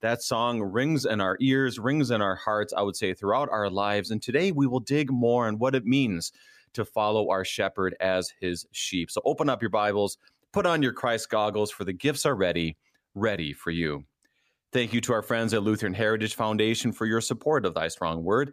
That song rings in our ears, rings in our hearts, I would say, throughout our lives. And today we will dig more on what it means. To follow our shepherd as his sheep. So open up your Bibles, put on your Christ goggles, for the gifts are ready, ready for you. Thank you to our friends at Lutheran Heritage Foundation for your support of Thy Strong Word.